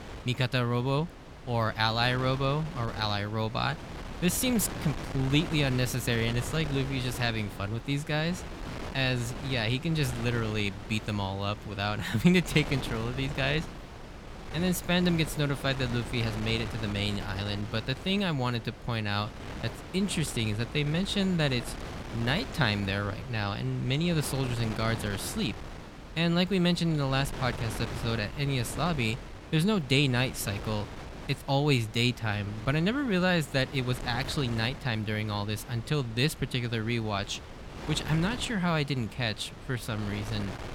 Mikata Robo or Ally Robo or Ally Robot. This seems completely unnecessary and it's like Luffy's just having fun with these guys as yeah he can just literally beat them all up without having to take control of these guys. And then Spandam gets notified that Luffy has made it to the main island. But the thing I wanted to point out that's interesting is that they mentioned that it's nighttime there right now and many of the soldiers and guards are asleep. And like we mentioned in the last podcast episode at Enies Lobby, there's no day-night cycle. It's always daytime. But I never realized that it was actually nighttime during all this until this particular rewatch, which I'm not sure how I didn't catch for some reason